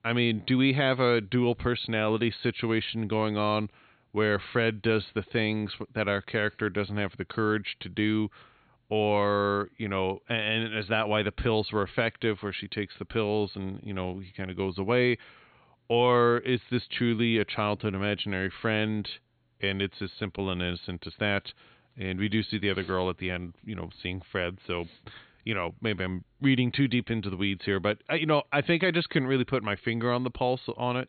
i mean do we have a dual personality situation going on where fred does the things that our character doesn't have the courage to do or, you know, and is that why the pills were effective where she takes the pills and, you know, he kind of goes away? Or is this truly a childhood imaginary friend and it's as simple and innocent as that? And we do see the other girl at the end, you know, seeing Fred. So, you know, maybe I'm reading too deep into the weeds here, but, you know, I think I just couldn't really put my finger on the pulse on it